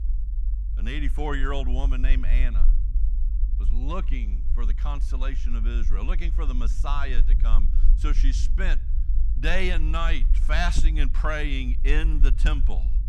An 84 year old woman named Anna was looking for the consolation of Israel, looking for the Messiah to come. So she spent day and night fasting and praying in the temple,